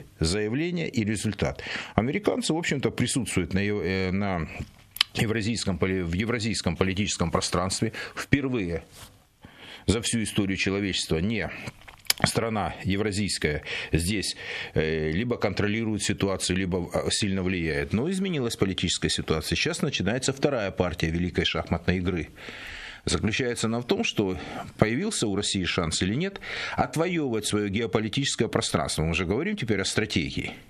заявление и результат. Американцы, в общем-то, присутствуют на евразийском, в евразийском политическом пространстве впервые за всю историю человечества. Не... Страна евразийская здесь либо контролирует ситуацию, либо сильно влияет. Но изменилась политическая ситуация. Сейчас начинается вторая партия Великой шахматной игры. Заключается она в том, что появился у России шанс или нет отвоевывать свое геополитическое пространство. Мы уже говорим теперь о стратегии.